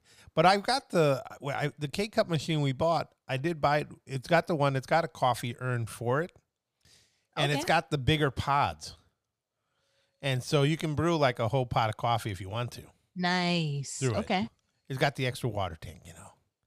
but I've got the well, I, the K-cup machine we bought. I did buy it. It's got the one. It's got a coffee urn for it, and okay. it's got the bigger pods, and so you can brew like a whole pot of coffee if you want to. Nice. Okay. It. It's got the extra water tank, you know.